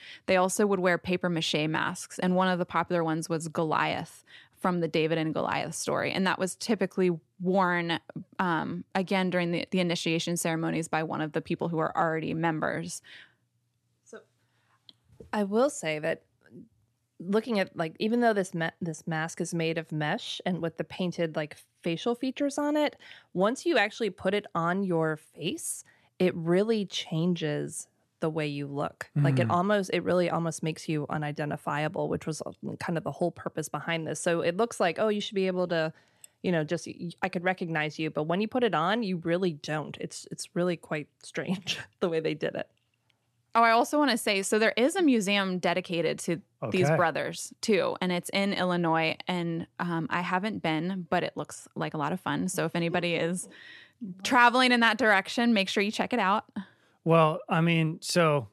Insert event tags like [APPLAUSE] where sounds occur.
they also would wear paper mache masks and one of the popular ones was goliath from the david and goliath story and that was typically worn um again during the, the initiation ceremonies by one of the people who were already members so i will say that looking at like even though this ma- this mask is made of mesh and with the painted like facial features on it once you actually put it on your face it really changes the way you look mm-hmm. like it almost it really almost makes you unidentifiable which was kind of the whole purpose behind this so it looks like oh you should be able to you know just i could recognize you but when you put it on you really don't it's it's really quite strange [LAUGHS] the way they did it Oh, I also want to say, so there is a museum dedicated to okay. these brothers too, and it's in Illinois. And um, I haven't been, but it looks like a lot of fun. So if anybody is traveling in that direction, make sure you check it out. Well, I mean, so